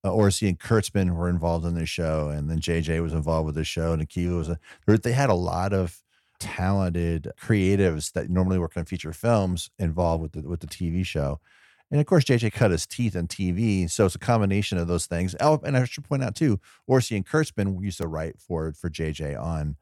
Uh, Orsi and Kurtzman were involved in the show, and then JJ was involved with the show, and Akio was a. They had a lot of talented creatives that normally work on feature films involved with the, with the TV show, and of course JJ cut his teeth on TV, so it's a combination of those things. Oh, and I should point out too, Orsi and Kurtzman used to write for for JJ on